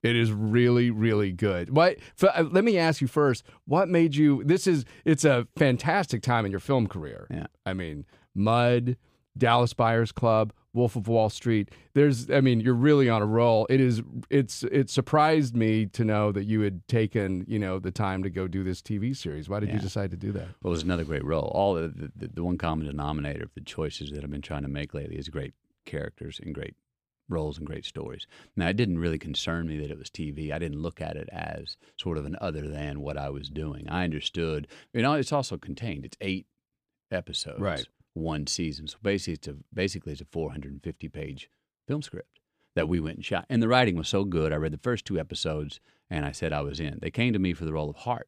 It is really, really good. What? F- let me ask you first. What made you? This is. It's a fantastic time in your film career. Yeah. I mean, Mud, Dallas Buyers Club. Wolf of Wall Street. There's, I mean, you're really on a roll. It is. It's. It surprised me to know that you had taken, you know, the time to go do this TV series. Why did yeah. you decide to do that? Well, it was another great role. All of the, the the one common denominator of the choices that I've been trying to make lately is great characters and great roles and great stories. Now, it didn't really concern me that it was TV. I didn't look at it as sort of an other than what I was doing. I understood. You know, it's also contained. It's eight episodes. Right. One season. So basically, it's a basically it's a four hundred and fifty page film script that we went and shot. And the writing was so good. I read the first two episodes, and I said I was in. They came to me for the role of